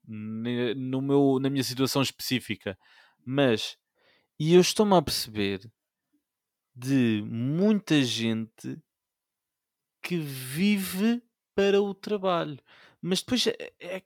ne, no meu na minha situação específica. Mas e eu estou a perceber de muita gente que vive para o trabalho. Mas depois é, é,